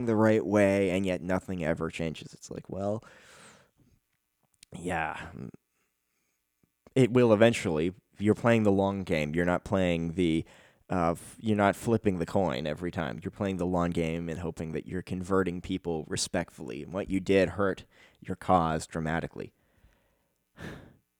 the right way, and yet nothing ever changes. It's like, well, yeah. It will eventually you're playing the long game, you're not playing the uh f- you're not flipping the coin every time you're playing the long game and hoping that you're converting people respectfully, and what you did hurt your cause dramatically,